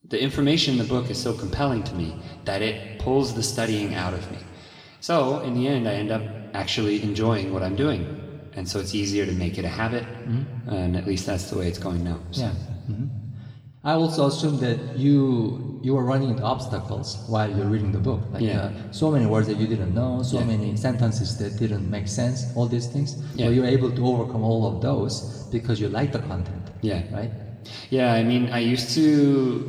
the information in the book is so compelling to me that it pulls the studying out of me. So in the end, I end up actually enjoying what I'm doing. And so it's easier to make it a habit, mm-hmm. and at least that's the way it's going now. So. Yeah. Mm-hmm. I also assume that you you are running into obstacles while you're reading the book, like yeah. uh, so many words that you didn't know, so yeah. many sentences that didn't make sense, all these things. But yeah. well, you're able to overcome all of those because you like the content. Yeah. Right. Yeah. I mean, I used to